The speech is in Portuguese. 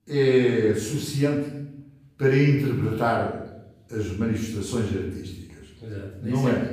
é suficiente para interpretar as manifestações artísticas. Exato, nem não sempre, é. nem